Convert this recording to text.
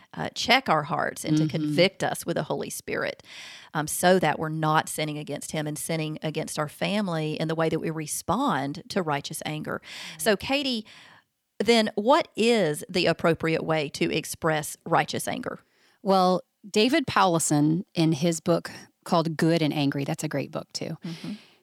check our hearts and mm-hmm. to convict us with the Holy Spirit um, so that we're not sinning against Him and sinning against our family in the way that we respond to righteous anger. So, Katie, then what is the appropriate way to express righteous anger? Well, David Powlison in his book, Called Good and Angry. That's a great book, too.